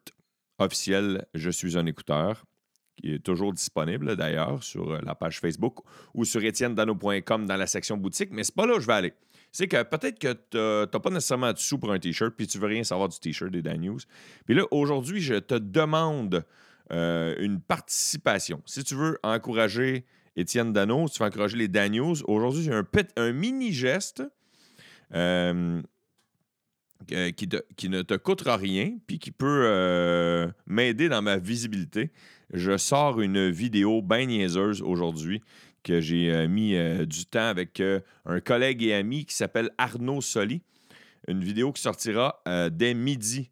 officiel Je suis un écouteur, qui est toujours disponible d'ailleurs sur la page Facebook ou sur Etienne Dano.com dans la section boutique, mais c'est pas là où je vais aller. C'est que peut-être que tu n'as pas nécessairement du sou pour un t-shirt, puis tu ne veux rien savoir du t-shirt des news. Puis là, aujourd'hui, je te demande euh, une participation. Si tu veux encourager Étienne Dano, si tu veux encourager les Danews, aujourd'hui, j'ai un, pit, un mini-geste euh, qui, te, qui ne te coûtera rien, puis qui peut euh, m'aider dans ma visibilité. Je sors une vidéo bien niaiseuse aujourd'hui, que j'ai euh, mis euh, du temps avec euh, un collègue et ami qui s'appelle Arnaud Soli. Une vidéo qui sortira euh, dès midi